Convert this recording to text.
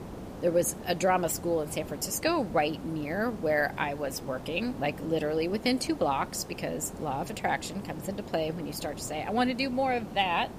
there was a drama school in San Francisco right near where I was working, like literally within two blocks, because law of attraction comes into play when you start to say, I want to do more of that.